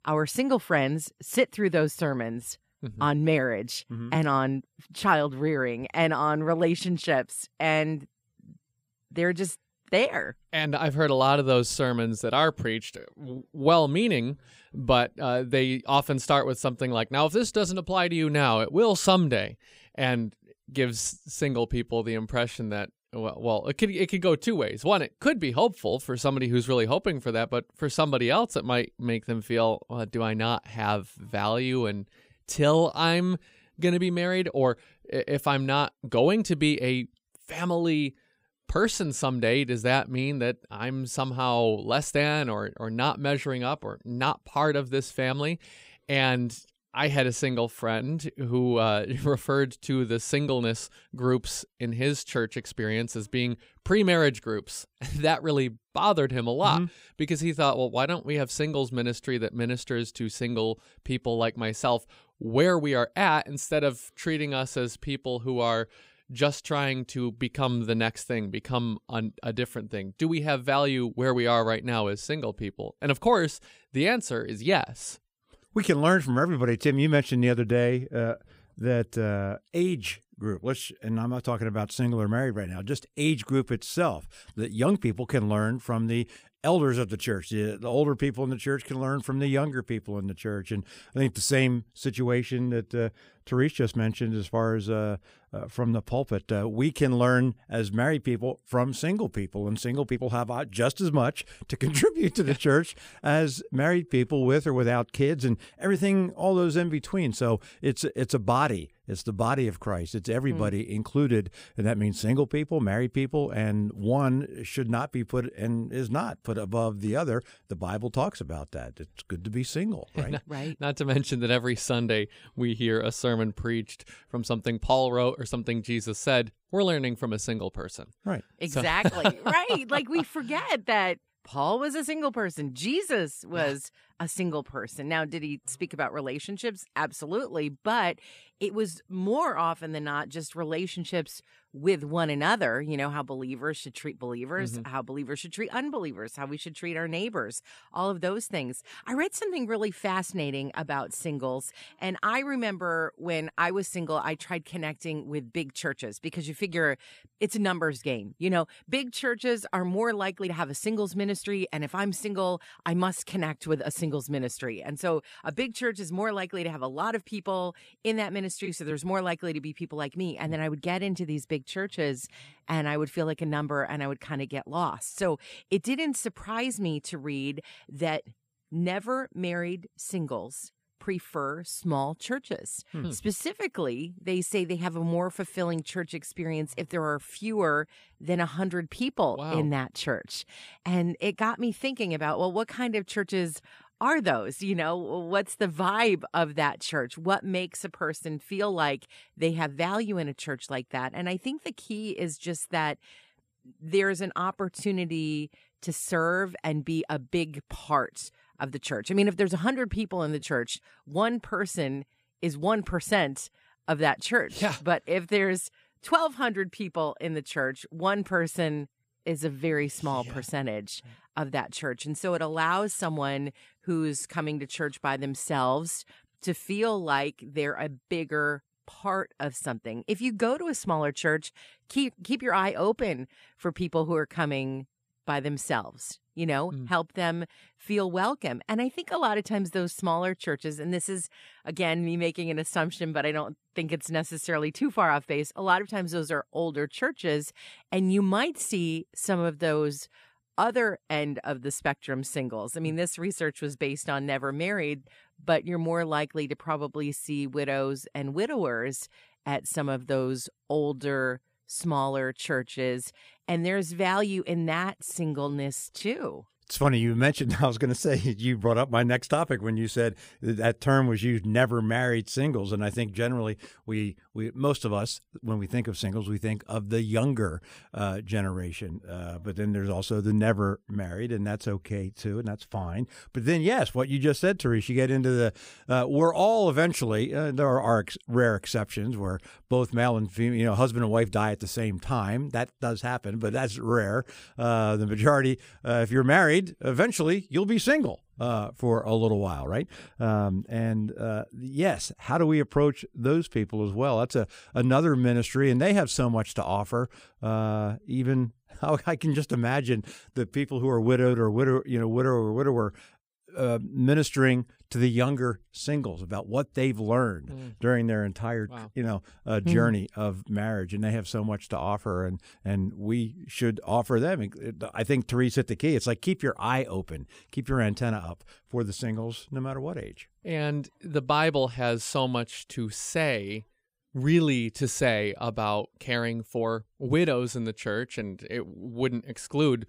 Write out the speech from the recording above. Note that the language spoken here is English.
our single friends sit through those sermons. Mm-hmm. on marriage mm-hmm. and on child rearing and on relationships and they're just there and i've heard a lot of those sermons that are preached well meaning but uh, they often start with something like now if this doesn't apply to you now it will someday and gives single people the impression that well, well it could it could go two ways one it could be hopeful for somebody who's really hoping for that but for somebody else it might make them feel well, do i not have value and till i'm going to be married or if i'm not going to be a family person someday does that mean that i'm somehow less than or or not measuring up or not part of this family and I had a single friend who uh, referred to the singleness groups in his church experience as being pre marriage groups. that really bothered him a lot mm-hmm. because he thought, well, why don't we have singles ministry that ministers to single people like myself where we are at instead of treating us as people who are just trying to become the next thing, become an, a different thing? Do we have value where we are right now as single people? And of course, the answer is yes. We can learn from everybody. Tim, you mentioned the other day uh, that uh, age. Group. Let's, and I'm not talking about single or married right now, just age group itself, that young people can learn from the elders of the church. The older people in the church can learn from the younger people in the church. And I think the same situation that uh, Terese just mentioned, as far as uh, uh, from the pulpit, uh, we can learn as married people from single people. And single people have just as much to contribute to the church as married people with or without kids and everything, all those in between. So it's, it's a body it's the body of christ it's everybody mm-hmm. included and that means single people married people and one should not be put and is not put above the other the bible talks about that it's good to be single right not, right not to mention that every sunday we hear a sermon preached from something paul wrote or something jesus said we're learning from a single person right exactly so. right like we forget that paul was a single person jesus was yeah. a single person now did he speak about relationships absolutely but it was more often than not just relationships with one another, you know, how believers should treat believers, mm-hmm. how believers should treat unbelievers, how we should treat our neighbors, all of those things. I read something really fascinating about singles. And I remember when I was single, I tried connecting with big churches because you figure it's a numbers game. You know, big churches are more likely to have a singles ministry. And if I'm single, I must connect with a singles ministry. And so a big church is more likely to have a lot of people in that ministry so there's more likely to be people like me and then I would get into these big churches and I would feel like a number and I would kind of get lost so it didn't surprise me to read that never married singles prefer small churches hmm. specifically they say they have a more fulfilling church experience if there are fewer than 100 people wow. in that church and it got me thinking about well what kind of churches are those, you know, what's the vibe of that church? What makes a person feel like they have value in a church like that? And I think the key is just that there's an opportunity to serve and be a big part of the church. I mean, if there's a hundred people in the church, one person is 1% of that church. Yeah. But if there's 1200 people in the church, one person is a very small yeah. percentage of that church and so it allows someone who's coming to church by themselves to feel like they're a bigger part of something if you go to a smaller church keep keep your eye open for people who are coming by themselves, you know, mm. help them feel welcome. And I think a lot of times those smaller churches, and this is again me making an assumption, but I don't think it's necessarily too far off base. A lot of times those are older churches and you might see some of those other end of the spectrum singles. I mean, this research was based on never married, but you're more likely to probably see widows and widowers at some of those older. Smaller churches, and there's value in that singleness, too. It's funny you mentioned I was going to say you brought up my next topic when you said that term was used never married singles and I think generally we, we most of us when we think of singles we think of the younger uh, generation uh, but then there's also the never married and that's okay too and that's fine but then yes what you just said Teresa you get into the uh, we're all eventually uh, there are ex- rare exceptions where both male and female you know husband and wife die at the same time that does happen but that's rare uh, the majority uh, if you're married Eventually, you'll be single uh, for a little while, right? Um, and uh, yes, how do we approach those people as well? That's a, another ministry, and they have so much to offer. Uh, even oh, I can just imagine the people who are widowed or widow, you know, widower or widower. Uh, ministering to the younger singles about what they've learned mm. during their entire, wow. you know, uh, mm. journey of marriage, and they have so much to offer, and and we should offer them. I think Therese hit the key. It's like keep your eye open, keep your antenna up for the singles, no matter what age. And the Bible has so much to say really to say about caring for widows in the church and it wouldn't exclude